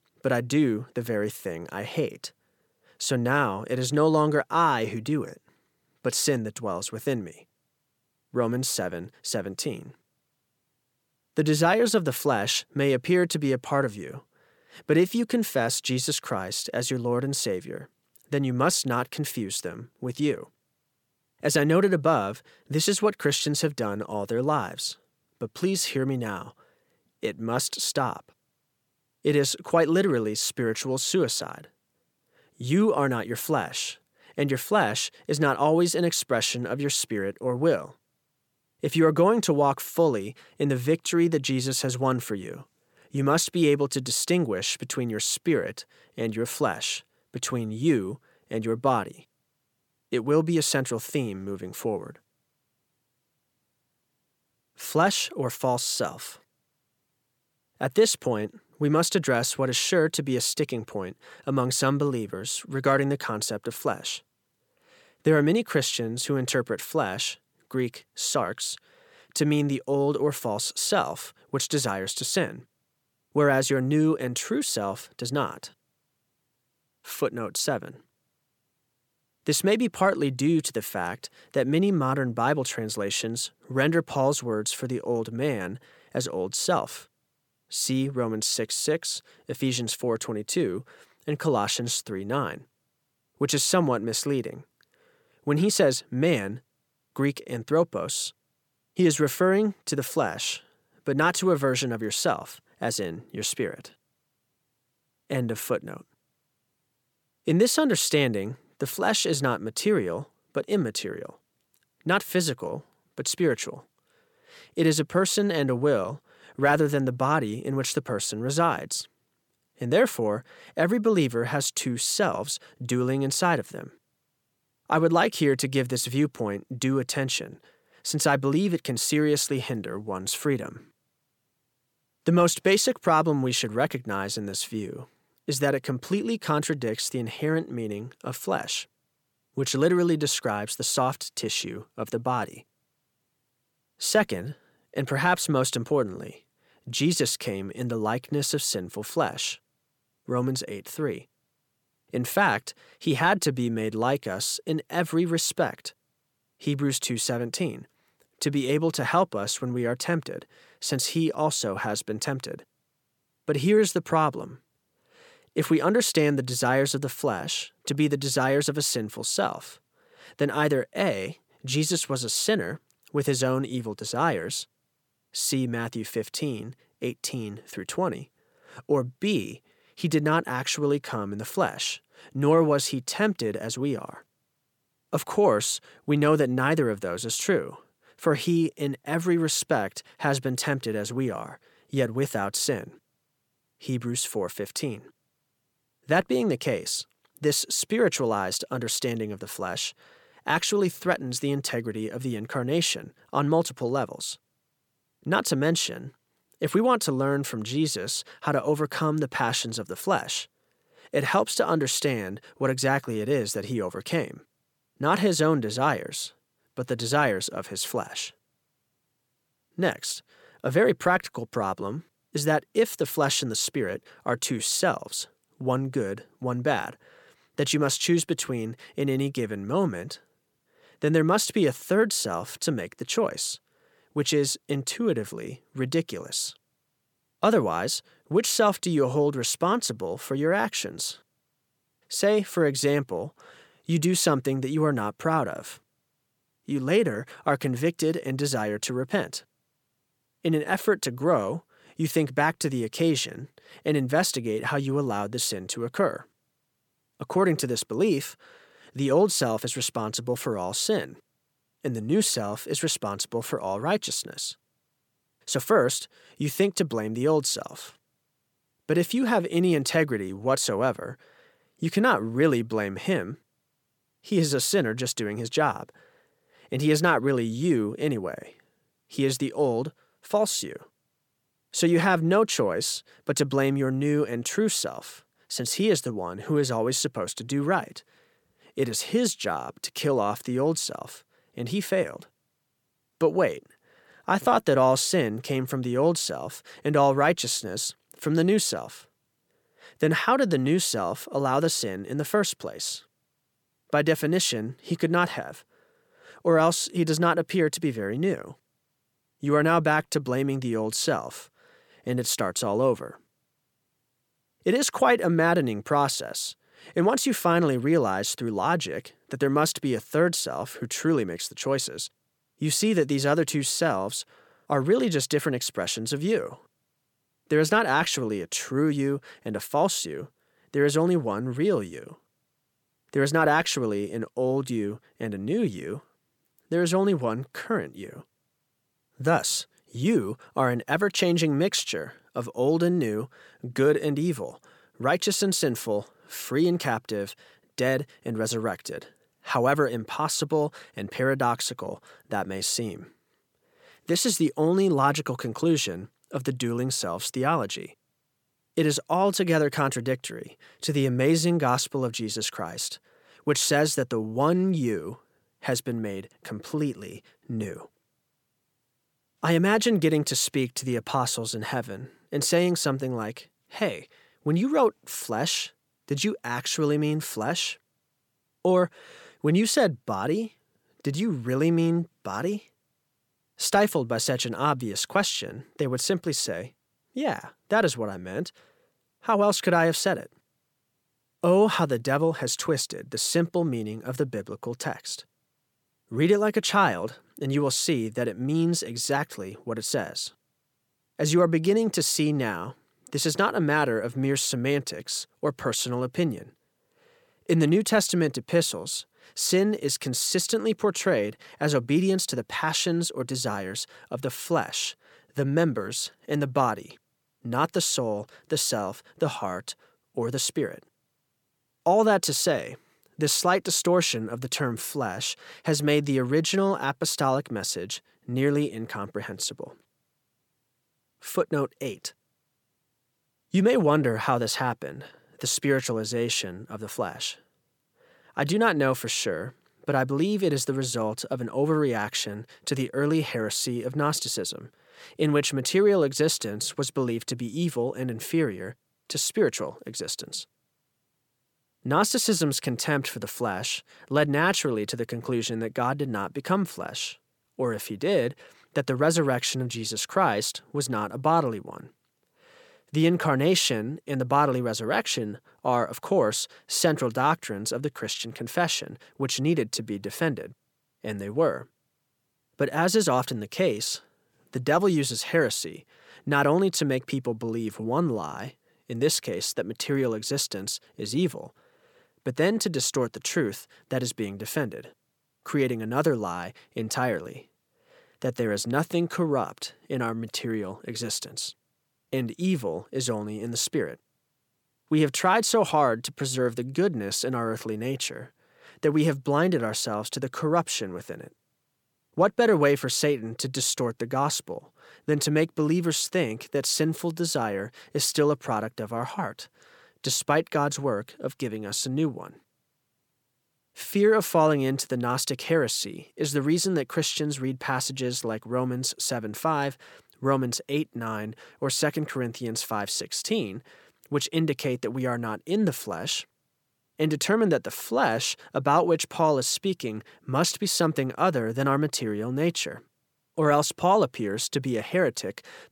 but I do the very thing I hate. So now it is no longer I who do it, but sin that dwells within me. Romans 7:17. 7, the desires of the flesh may appear to be a part of you, but if you confess Jesus Christ as your Lord and Savior, then you must not confuse them with you. As I noted above, this is what Christians have done all their lives. But please hear me now it must stop. It is quite literally spiritual suicide. You are not your flesh, and your flesh is not always an expression of your spirit or will. If you are going to walk fully in the victory that Jesus has won for you, you must be able to distinguish between your spirit and your flesh between you and your body. It will be a central theme moving forward. Flesh or false self. At this point, we must address what is sure to be a sticking point among some believers regarding the concept of flesh. There are many Christians who interpret flesh, Greek sarks, to mean the old or false self which desires to sin, whereas your new and true self does not footnote 7 This may be partly due to the fact that many modern Bible translations render Paul's words for the old man as old self. See Romans 6:6, 6, 6, Ephesians 4:22, and Colossians 3:9, which is somewhat misleading. When he says man, Greek anthropos, he is referring to the flesh, but not to a version of yourself as in your spirit. End of footnote in this understanding, the flesh is not material, but immaterial, not physical, but spiritual. It is a person and a will, rather than the body in which the person resides, and therefore every believer has two selves dueling inside of them. I would like here to give this viewpoint due attention, since I believe it can seriously hinder one's freedom. The most basic problem we should recognize in this view is that it completely contradicts the inherent meaning of flesh which literally describes the soft tissue of the body. Second, and perhaps most importantly, Jesus came in the likeness of sinful flesh. Romans 8:3. In fact, he had to be made like us in every respect. Hebrews 2:17. To be able to help us when we are tempted since he also has been tempted. But here's the problem. If we understand the desires of the flesh to be the desires of a sinful self, then either a. Jesus was a sinner with his own evil desires, see Matthew fifteen eighteen through twenty, or b. He did not actually come in the flesh, nor was he tempted as we are. Of course, we know that neither of those is true, for he in every respect has been tempted as we are, yet without sin, Hebrews four fifteen. That being the case, this spiritualized understanding of the flesh actually threatens the integrity of the Incarnation on multiple levels. Not to mention, if we want to learn from Jesus how to overcome the passions of the flesh, it helps to understand what exactly it is that he overcame not his own desires, but the desires of his flesh. Next, a very practical problem is that if the flesh and the spirit are two selves, one good, one bad, that you must choose between in any given moment, then there must be a third self to make the choice, which is intuitively ridiculous. Otherwise, which self do you hold responsible for your actions? Say, for example, you do something that you are not proud of. You later are convicted and desire to repent. In an effort to grow, you think back to the occasion and investigate how you allowed the sin to occur. According to this belief, the old self is responsible for all sin, and the new self is responsible for all righteousness. So, first, you think to blame the old self. But if you have any integrity whatsoever, you cannot really blame him. He is a sinner just doing his job, and he is not really you anyway. He is the old, false you. So, you have no choice but to blame your new and true self, since he is the one who is always supposed to do right. It is his job to kill off the old self, and he failed. But wait, I thought that all sin came from the old self, and all righteousness from the new self. Then, how did the new self allow the sin in the first place? By definition, he could not have, or else he does not appear to be very new. You are now back to blaming the old self. And it starts all over. It is quite a maddening process, and once you finally realize through logic that there must be a third self who truly makes the choices, you see that these other two selves are really just different expressions of you. There is not actually a true you and a false you, there is only one real you. There is not actually an old you and a new you, there is only one current you. Thus, you are an ever changing mixture of old and new, good and evil, righteous and sinful, free and captive, dead and resurrected, however impossible and paradoxical that may seem. This is the only logical conclusion of the dueling self's theology. It is altogether contradictory to the amazing gospel of Jesus Christ, which says that the one you has been made completely new. I imagine getting to speak to the apostles in heaven and saying something like, Hey, when you wrote flesh, did you actually mean flesh? Or, When you said body, did you really mean body? Stifled by such an obvious question, they would simply say, Yeah, that is what I meant. How else could I have said it? Oh, how the devil has twisted the simple meaning of the biblical text. Read it like a child, and you will see that it means exactly what it says. As you are beginning to see now, this is not a matter of mere semantics or personal opinion. In the New Testament epistles, sin is consistently portrayed as obedience to the passions or desires of the flesh, the members, and the body, not the soul, the self, the heart, or the spirit. All that to say, this slight distortion of the term flesh has made the original apostolic message nearly incomprehensible. Footnote 8. You may wonder how this happened the spiritualization of the flesh. I do not know for sure, but I believe it is the result of an overreaction to the early heresy of Gnosticism, in which material existence was believed to be evil and inferior to spiritual existence. Gnosticism's contempt for the flesh led naturally to the conclusion that God did not become flesh, or if he did, that the resurrection of Jesus Christ was not a bodily one. The incarnation and the bodily resurrection are, of course, central doctrines of the Christian confession, which needed to be defended, and they were. But as is often the case, the devil uses heresy not only to make people believe one lie, in this case, that material existence is evil. But then to distort the truth that is being defended, creating another lie entirely that there is nothing corrupt in our material existence, and evil is only in the spirit. We have tried so hard to preserve the goodness in our earthly nature that we have blinded ourselves to the corruption within it. What better way for Satan to distort the gospel than to make believers think that sinful desire is still a product of our heart? Despite God's work of giving us a new one, fear of falling into the Gnostic heresy is the reason that Christians read passages like Romans 7:5, Romans 8:9, or 2 Corinthians 5:16, which indicate that we are not in the flesh and determine that the flesh about which Paul is speaking must be something other than our material nature, or else Paul appears to be a heretic